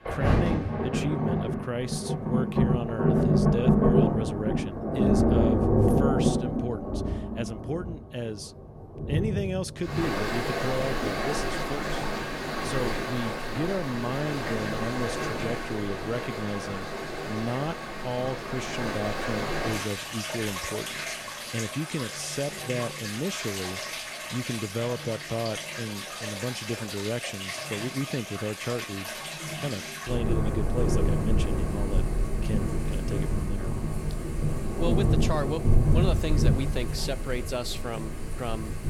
crowning achievement of Christ's work here on earth, his death, burial, and resurrection, is of first importance. As important as anything else could be that we could throw out there this is first so we get our mind then on this trajectory of recognizing not all christian doctrine is of equal importance and if you can accept that initially you can develop that thought in in a bunch of different directions but we, we think with our chart we've kind of landed in a good place like i mentioned and i'll let ken kind of take it from there well with the chart well, one of the things that we think separates us from from